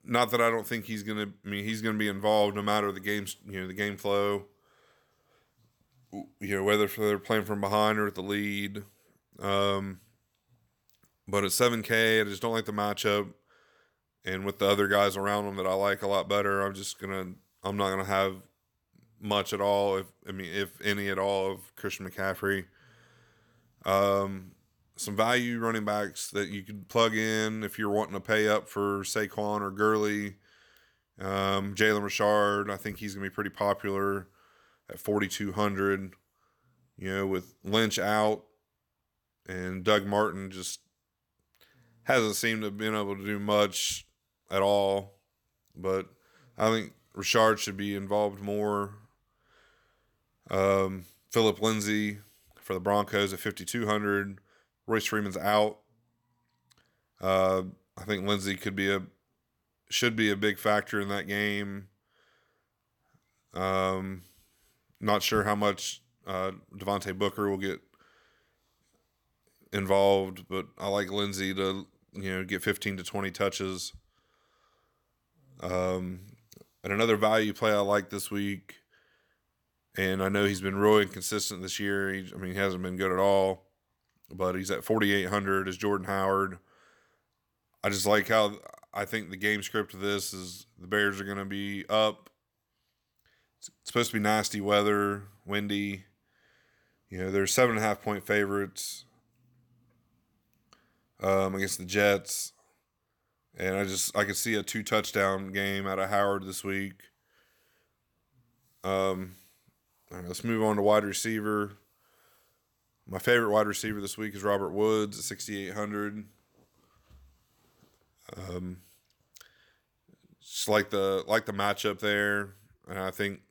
not that I don't think he's gonna, I mean, he's gonna be involved no matter the games, you know, the game flow. You know, whether they're playing from behind or at the lead, um, but at seven K, I just don't like the matchup, and with the other guys around him that I like a lot better, I'm just gonna, I'm not gonna have much at all. If I mean, if any at all of Christian McCaffrey. Um, some value running backs that you could plug in if you're wanting to pay up for Saquon or Gurley, um, Jalen Richard, I think he's gonna be pretty popular at 4,200. You know, with Lynch out and Doug Martin just hasn't seemed to have been able to do much at all. But I think Richard should be involved more. Um, Philip Lindsay for the Broncos at 5,200. Royce Freeman's out. Uh, I think Lindsey could be a should be a big factor in that game. Um, not sure how much uh, Devonte Booker will get involved, but I like Lindsey to you know get 15 to 20 touches. Um, and another value play I like this week, and I know he's been really inconsistent this year. He, I mean, he hasn't been good at all. But he's at forty eight hundred is Jordan Howard. I just like how I think the game script of this is the Bears are gonna be up. It's supposed to be nasty weather, windy. You know, they're seven and a half point favorites. Um, against the Jets. And I just I could see a two touchdown game out of Howard this week. Um let's move on to wide receiver my favorite wide receiver this week is Robert Woods at 6,800. Um, just like the, like the matchup there. And I think